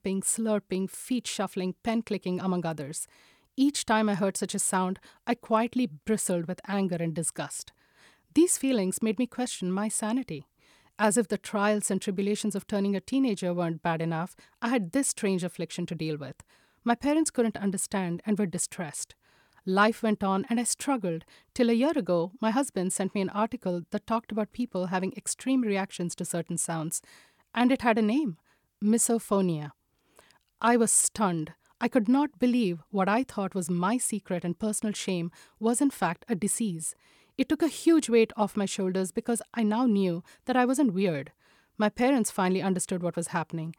slurping, feet shuffling, pen clicking, among others. Each time I heard such a sound, I quietly bristled with anger and disgust. These feelings made me question my sanity. As if the trials and tribulations of turning a teenager weren't bad enough, I had this strange affliction to deal with. My parents couldn't understand and were distressed. Life went on and I struggled till a year ago my husband sent me an article that talked about people having extreme reactions to certain sounds, and it had a name, Misophonia. I was stunned. I could not believe what I thought was my secret and personal shame was in fact a disease. It took a huge weight off my shoulders because I now knew that I wasn't weird. My parents finally understood what was happening.